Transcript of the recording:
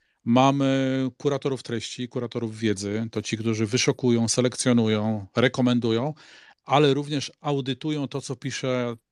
Mamy kuratorów treści, kuratorów wiedzy: to ci, którzy wyszokują, selekcjonują, rekomendują, ale również audytują to, co pisze